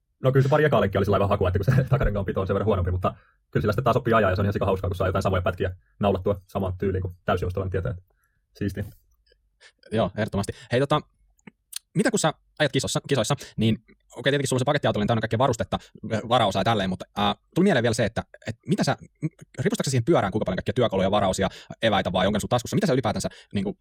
No kyllä se pari ekaa lenkkiä oli sellainen vähän hakua, että kun se takarenkaan pito on sen verran huonompi, mutta kyllä sillä sitten taas oppii ajaa ja se on ihan sikä hauskaa, kun saa jotain samoja pätkiä naulattua samaan tyyliin kuin täysjoustolla, niin tietää, että siistiä. Joo, ehdottomasti. Hei tota, mitä kun sä ajat kisossa, kisoissa, niin okei okay, tietenkin sulla on se pakettiautollinen täynnä kaikkea varustetta, varaosaa ja tälleen, mutta... Ää, Tuli mieleen vielä se, että et mitä sä, ripustatko sä siihen pyörään, kuinka paljon kaikkia työkaluja, varaosia, eväitä vai onko ne sun taskussa? Mitä sä ylipäätänsä, jos niin